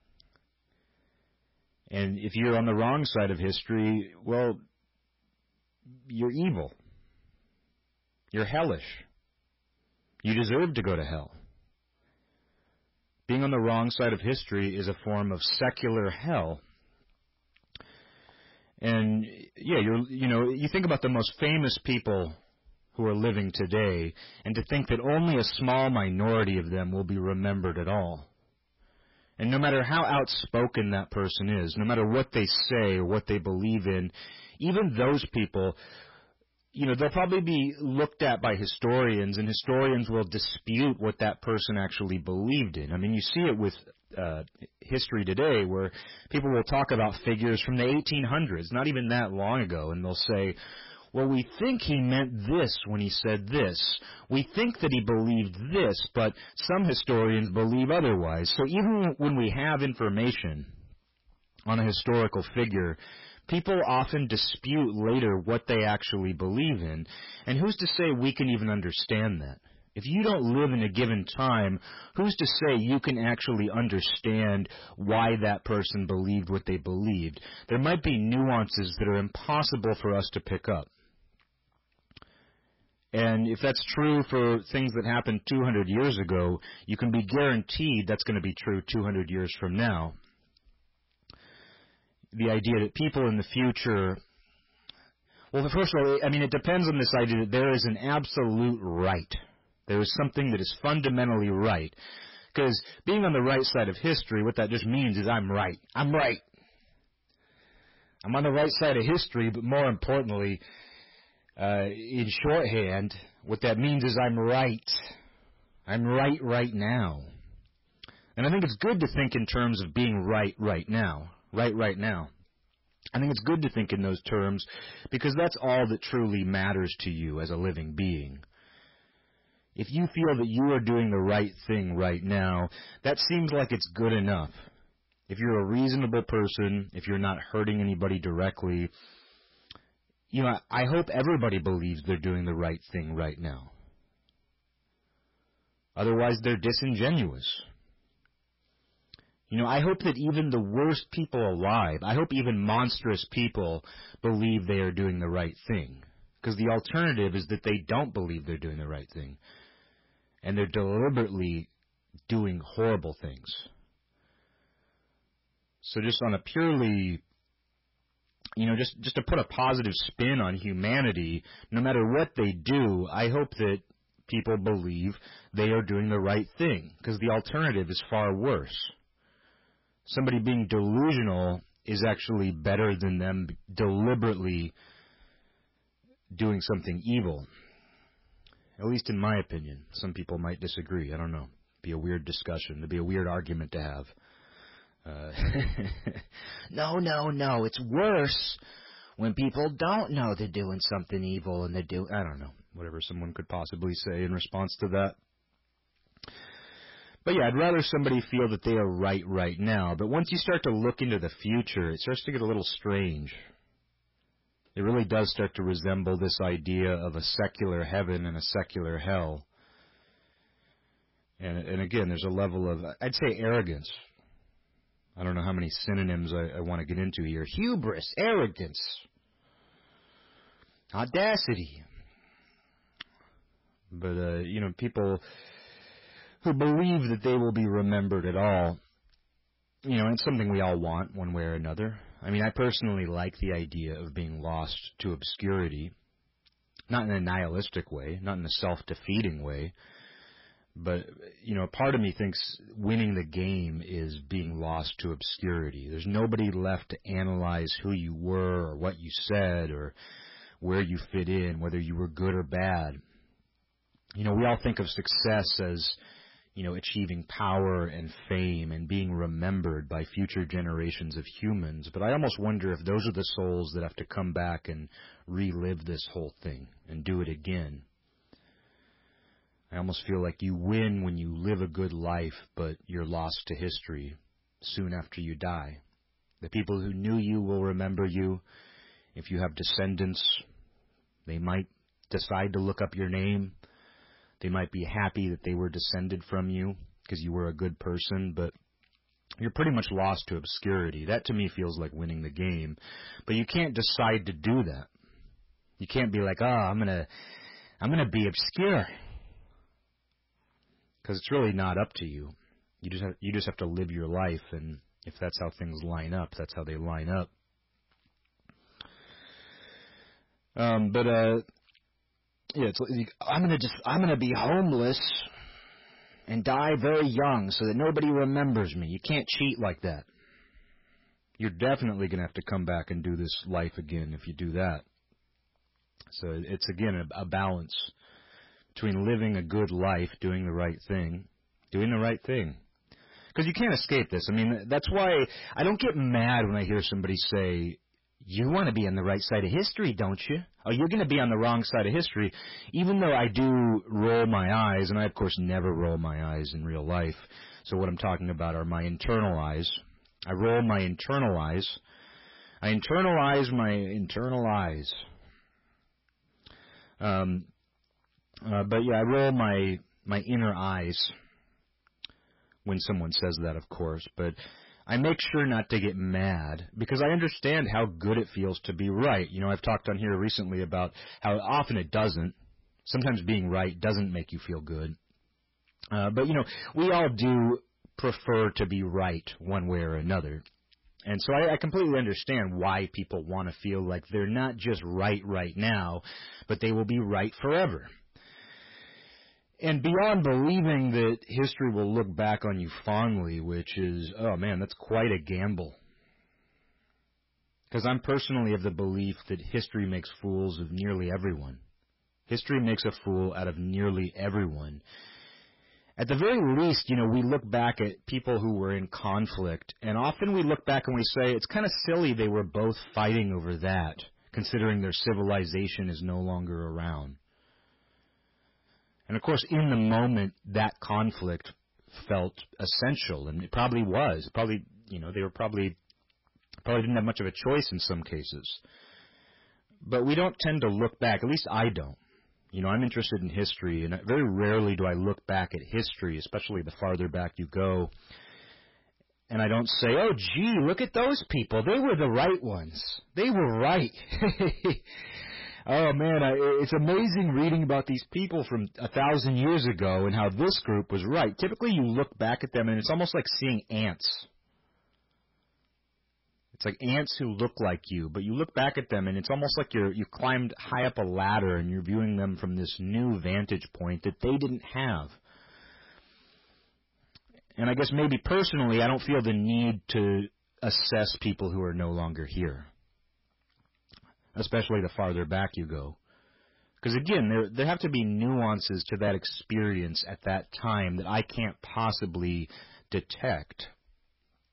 and if you're on the wrong side of history well you're evil you're hellish. You deserve to go to hell. Being on the wrong side of history is a form of secular hell. And yeah, you're you know, you think about the most famous people who are living today and to think that only a small minority of them will be remembered at all. And no matter how outspoken that person is, no matter what they say or what they believe in, even those people you know, they'll probably be looked at by historians, and historians will dispute what that person actually believed in. I mean, you see it with uh, history today where people will talk about figures from the 1800s, not even that long ago, and they'll say, Well, we think he meant this when he said this. We think that he believed this, but some historians believe otherwise. So even when we have information on a historical figure, People often dispute later what they actually believe in, and who's to say we can even understand that? If you don't live in a given time, who's to say you can actually understand why that person believed what they believed? There might be nuances that are impossible for us to pick up. And if that's true for things that happened 200 years ago, you can be guaranteed that's going to be true 200 years from now. The idea that people in the future, well, first of all, I mean, it depends on this idea that there is an absolute right. There is something that is fundamentally right. Because being on the right side of history, what that just means is I'm right. I'm right. I'm on the right side of history, but more importantly, uh, in shorthand, what that means is I'm right. I'm right right now. And I think it's good to think in terms of being right right now right right now i think it's good to think in those terms because that's all that truly matters to you as a living being if you feel that you are doing the right thing right now that seems like it's good enough if you're a reasonable person if you're not hurting anybody directly you know i hope everybody believes they're doing the right thing right now otherwise they're disingenuous you know, I hope that even the worst people alive, I hope even monstrous people believe they are doing the right thing. Because the alternative is that they don't believe they're doing the right thing. And they're deliberately doing horrible things. So, just on a purely, you know, just, just to put a positive spin on humanity, no matter what they do, I hope that people believe they are doing the right thing. Because the alternative is far worse. Somebody being delusional is actually better than them deliberately doing something evil. At least in my opinion, some people might disagree. I don't know. Be a weird discussion. There'd be a weird argument to have. Uh, No, no, no. It's worse when people don't know they're doing something evil and they do, I don't know, whatever someone could possibly say in response to that. But yeah, I'd rather somebody feel that they are right right now. But once you start to look into the future, it starts to get a little strange. It really does start to resemble this idea of a secular heaven and a secular hell. And and again, there's a level of I'd say arrogance. I don't know how many synonyms I, I want to get into here: hubris, arrogance, audacity. But uh, you know, people who Believe that they will be remembered at all, you know, and it's something we all want one way or another. I mean, I personally like the idea of being lost to obscurity, not in a nihilistic way, not in a self defeating way, but you know, a part of me thinks winning the game is being lost to obscurity. There's nobody left to analyze who you were or what you said or where you fit in, whether you were good or bad. You know, we all think of success as. You know, achieving power and fame and being remembered by future generations of humans. But I almost wonder if those are the souls that have to come back and relive this whole thing and do it again. I almost feel like you win when you live a good life, but you're lost to history soon after you die. The people who knew you will remember you. If you have descendants, they might decide to look up your name they might be happy that they were descended from you cuz you were a good person but you're pretty much lost to obscurity that to me feels like winning the game but you can't decide to do that you can't be like oh i'm going to i'm going to be obscure cuz it's really not up to you you just have you just have to live your life and if that's how things line up that's how they line up um but uh yeah it's like, i'm gonna just i'm gonna be homeless and die very young so that nobody remembers me you can't cheat like that you're definitely gonna have to come back and do this life again if you do that so it's again a balance between living a good life doing the right thing doing the right thing because you can't escape this i mean that's why i don't get mad when i hear somebody say you want to be on the right side of history don't you Oh, you're gonna be on the wrong side of history even though i do roll my eyes and i of course never roll my eyes in real life so what i'm talking about are my internal eyes i roll my internal eyes i internalize my internal eyes um uh, but yeah i roll my my inner eyes when someone says that of course but I make sure not to get mad because I understand how good it feels to be right. You know, I've talked on here recently about how often it doesn't. Sometimes being right doesn't make you feel good. Uh, but, you know, we all do prefer to be right one way or another. And so I, I completely understand why people want to feel like they're not just right right now, but they will be right forever. And beyond believing that history will look back on you fondly, which is, oh man, that's quite a gamble. Because I'm personally of the belief that history makes fools of nearly everyone. History makes a fool out of nearly everyone. At the very least, you know, we look back at people who were in conflict, and often we look back and we say, it's kind of silly they were both fighting over that, considering their civilization is no longer around. And of course, in the moment, that conflict felt essential, and it probably was probably you know they were probably probably didn't have much of a choice in some cases, but we don't tend to look back at least I don't you know, I'm interested in history, and very rarely do I look back at history, especially the farther back you go, and I don't say, "Oh gee, look at those people, they were the right ones, they were right." oh man it's amazing reading about these people from a thousand years ago and how this group was right typically you look back at them and it's almost like seeing ants it's like ants who look like you but you look back at them and it's almost like you're you climbed high up a ladder and you're viewing them from this new vantage point that they didn't have and i guess maybe personally i don't feel the need to assess people who are no longer here Especially the farther back you go. Because again, there, there have to be nuances to that experience at that time that I can't possibly detect.